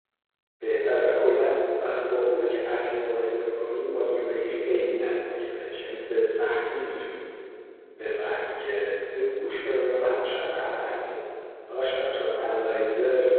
بهتره و کلا وقتی که با پولت که اصلی مقایسه میکنی مال یو ایدی خیلی نزدیک بهش یعنی به سختی میتونی بفهمی که به گوش به نظر من حتی شاید نفهمی فقط شاید تو انالایزر